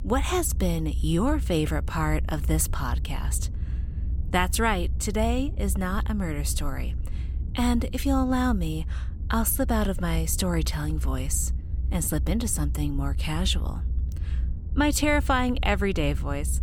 What has been your favorite part of this podcast? That's right, today is not a murder story. And if you'll allow me, I'll slip out of my storytelling voice and slip into something more casual. My terrifying everyday voice,